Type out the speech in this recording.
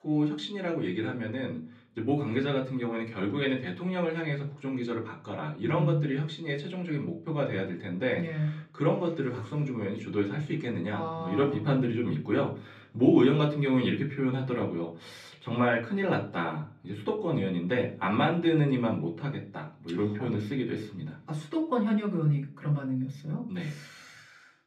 혁신이라고 얘기를 하면은 이제 모 관계자 같은 경우에는 결국에는 대통령을 향해서 국정기조를 바꿔라 이런 음. 것들이 혁신의 최종적인 목표가 돼야 될 텐데 예. 그런 것들을 박성중 의원이 주도해서 할수 있겠느냐 아. 뭐 이런 비판들이 좀 있고요 모 의원 같은 경우에는 이렇게 표현하더라고요 정말 큰일 났다 이제 수도권 의원인데 안 만드느니만 못하겠다 뭐 이런 표현을 어허. 쓰기도 했습니다. 아 수도권 현역 의원이 그런 반응이었어요? 네.